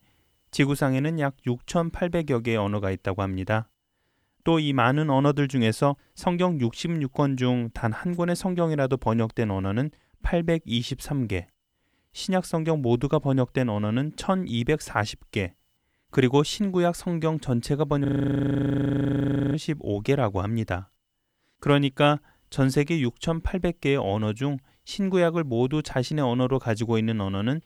지구상에는 약 6,800여 개의 언어가 있다고 합니다. 또이 많은 언어들 중에서 성경 66권 중단한 권의 성경이라도 번역된 언어는 823개. 신약 성경 모두가 번역된 언어는 1240개. 그리고 신구약 성경 전체가 번역된 475개라고 합니다. 그러니까 전 세계 6800개의 언어 중 신구약을 모두 자신의 언어로 가지고 있는 언어는